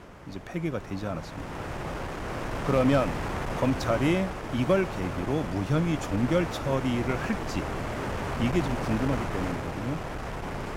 이제 폐기가 되지 않았습니까? 그러면 검찰이 이걸 계기로 무혐의 종결 처리를 할지 이게 좀 궁금하기 때문이거든요.